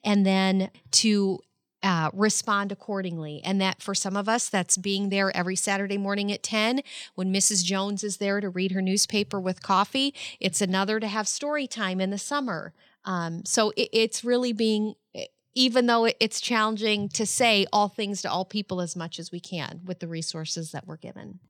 and then to uh, respond accordingly. And that for some of us, that's being there every Saturday morning at 10 when Mrs. Jones is there to read her newspaper with coffee. It's another to have story time in the summer. Um, so it, it's really being, even though it, it's challenging to say all things to all people as much as we can with the resources that we're given.